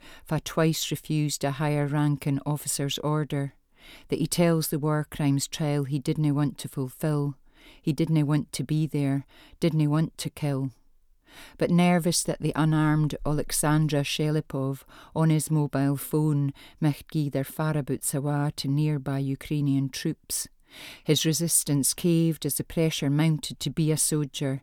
fa twice refused a higher rank in officer's order. That he tells the war crimes trial he didna want to fulfil, he didna want to be there, didna want to kill. But nervous that the unarmed Oleksandra Shelipov, on his mobile phone, might their farabutsawa to nearby Ukrainian troops. His resistance caved as the pressure mounted. To be a soldier,